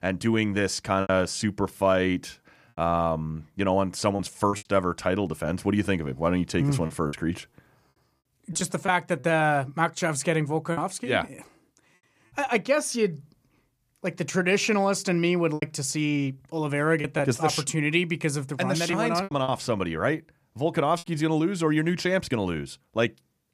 and doing this kind of super fight, um, you know, on someone's first ever title defense. What do you think of it? Why don't you take mm. this one first, Creech? Just the fact that Makachev's getting Volkanovski? Yeah. I-, I guess you'd like the traditionalist and me would like to see Oliveira get that opportunity the sh- because of the run that And the that he shine's went on. coming off somebody, right? Volkanovski's going to lose or your new champ's going to lose. Like